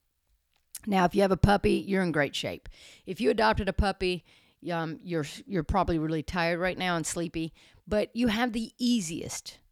Now, if you have a puppy, you're in great shape. If you adopted a puppy, um, you're you're probably really tired right now and sleepy, but you have the easiest,